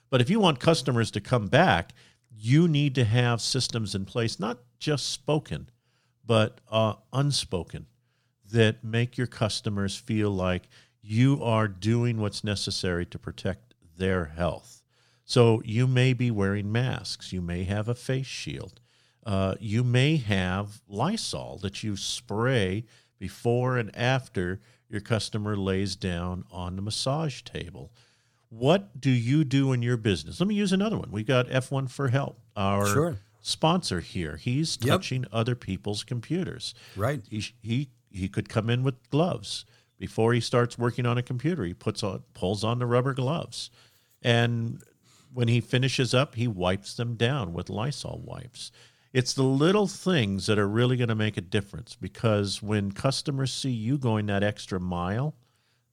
But if you want customers to come back, you need to have systems in place, not just spoken, but uh, unspoken, that make your customers feel like you are doing what's necessary to protect their health. So you may be wearing masks, you may have a face shield, uh, you may have Lysol that you spray before and after your customer lays down on the massage table. What do you do in your business? Let me use another one. We got F1 for Help, our sure. sponsor here. He's touching yep. other people's computers. right? He, he, he could come in with gloves. Before he starts working on a computer, he puts on, pulls on the rubber gloves. And when he finishes up, he wipes them down with lysol wipes. It's the little things that are really going to make a difference, because when customers see you going that extra mile,